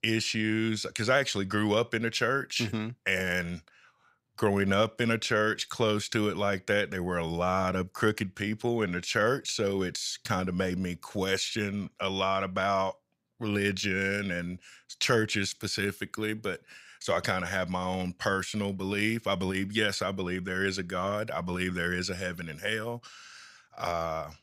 issues because I actually grew up in a church, mm-hmm. and growing up in a church close to it like that, there were a lot of crooked people in the church. So it's kind of made me question a lot about religion and churches specifically but so i kind of have my own personal belief i believe yes i believe there is a god i believe there is a heaven and hell uh